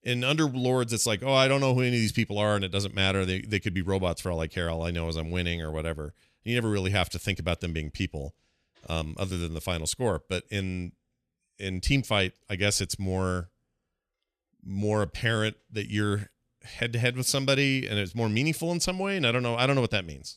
in Underlords, it's like, oh, I don't know who any of these people are, and it doesn't matter. They they could be robots for all I care. All I know is I'm winning or whatever. And you never really have to think about them being people, um, other than the final score. But in in team fight, I guess it's more more apparent that you're head to head with somebody and it's more meaningful in some way and i don't know I don't know what that means,